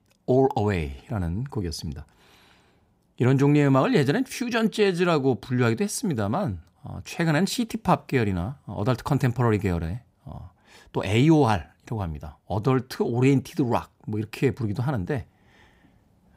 All Away'라는 곡이었습니다. 이런 종류의 음악을 예전엔 퓨전 재즈라고 분류하기도 했습니다만 어 최근엔 시티팝 계열이나 어덜트 컨템퍼러리 계열에 또 AOR 라고 합니다 어덜트 오리엔티드 락 뭐~ 이렇게 부르기도 하는데